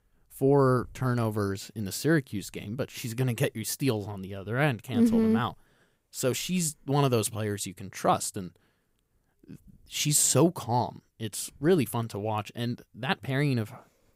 for turnovers in the syracuse game but she's going to get you steals on the other end cancel mm-hmm. them out so she's one of those players you can trust and she's so calm it's really fun to watch. And that pairing of